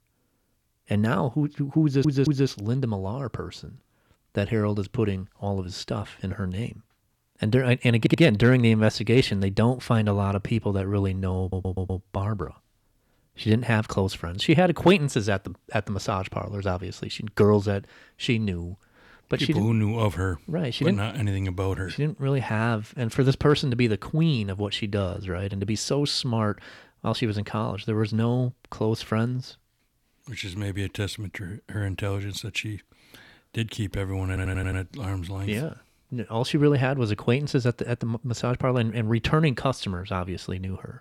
And now who, who who is this Linda Millar person that Harold is putting all of his stuff in her name. And du- and again during the investigation they don't find a lot of people that really know Barbara. She didn't have close friends. She had acquaintances at the at the massage parlors obviously. She girls that she knew. But who knew of her? Right, she but didn't know anything about her. She didn't really have and for this person to be the queen of what she does, right? And to be so smart while she was in college there was no close friends which is maybe a testament to her intelligence that she did keep everyone at arm's length yeah all she really had was acquaintances at the, at the massage parlor and, and returning customers obviously knew her